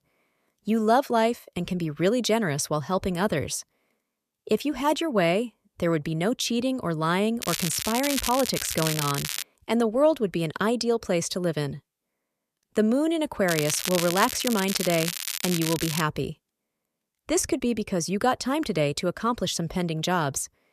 You love life and can be really generous while helping others. If you had your way, there would be no cheating or lying or conspiring politics going on, and the world would be an ideal place to live in. The moon in Aquarius will relax your mind today and you will be happy. This could be because you got time today to accomplish some pending jobs.